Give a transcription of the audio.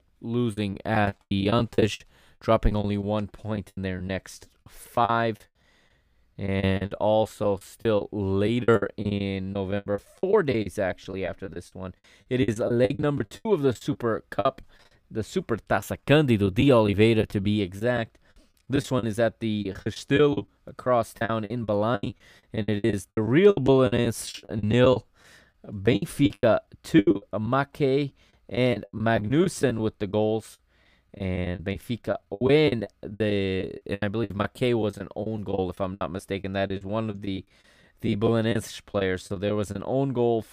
losing at the Antish, dropping only one point in their next five. And also still later in November, four days actually after this one. It is leg number two of the Super Cup. The Super Tassa Candido de Oliveira, to be exact. This one is at the Castillo across town in Belém. And it is the real Bolonense nil. Benfica to Mackay and Magnuson with the goals. And Benfica win the. And I believe Mackay was an own goal, if I'm not mistaken. That is one of the. The Bolaninsch players, so there was an own goal